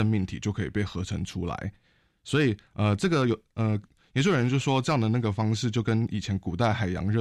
命体就可以被合成出来。所以，呃，这个有呃，研究人员就说这样的那个方式就跟以前古代海洋